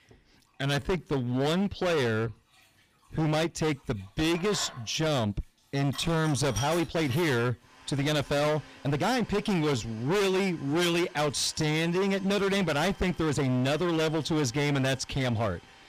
and I think the one player. Who might take the biggest jump in terms of how he played here to the NFL? And the guy I'm picking was really, really outstanding at Notre Dame, but I think there is another level to his game, and that's Cam Hart.